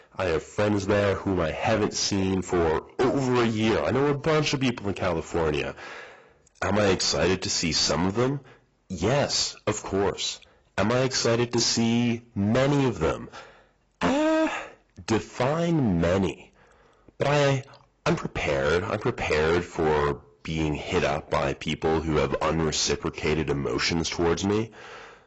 I have friends there whom I haven't seen for over a year. I know a bunch of people in California. Am I excited to see some of them? Yes, of course. Am I excited to see many of them? Ah, define many. But I I'm prepared. I'm prepared for being hit up by people who have unreciprocated emotions towards me.